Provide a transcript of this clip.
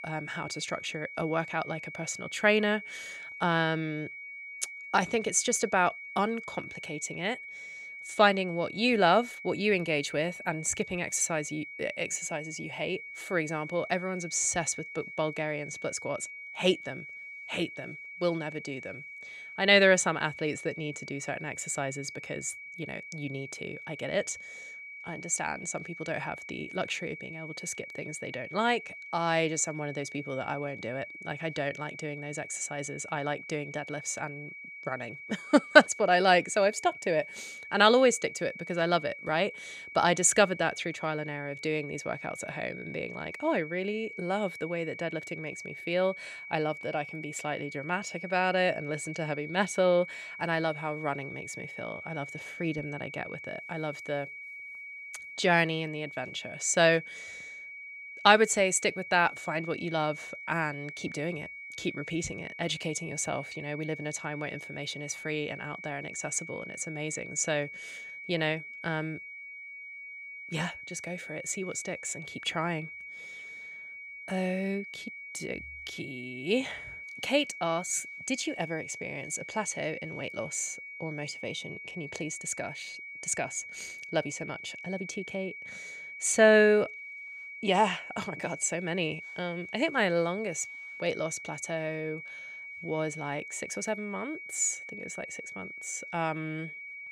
um, how to structure a workout like a personal trainer. Um, I think it's just about uncomplicating it, finding what you love, what you engage with, and skipping exercise you, exercises you hate. For example, everyone's obsessed with Bulgarian split squats. Hate them, hate them. will never do them. I know there are some athletes that need to do certain exercises because, you know, you need to. I get it. I understand some people don't have the luxury of being able to skip things they don't like. I just am one of those people that I won't do it. Like, I don't like doing those exercises. I like doing deadlifts and running. That's what I like. So I've stuck to it and I'll always stick to it because I love it. Right. But I discovered that through trial and error of doing these workouts at home and being like, oh, I really love the way that deadlifting makes me feel. I love that I can be slightly dramatic about it and listen to heavy metal. And I love how running makes me feel. I love the freedom that I get with it. I love the, journey and the adventure so I would say stick with that find what you love and keep doing it keep repeating it educating yourself you know we live in a time where information is free and out there and accessible and it's amazing so you know um yeah just go for it see what sticks and keep trying Oh key Kate asks did you ever experience a plateau in weight loss or motivation? can you please discuss? discuss love you so much i love you too kate so yeah oh my god so many um i think my longest weight loss plateau was like six or seven months i think it was like six months um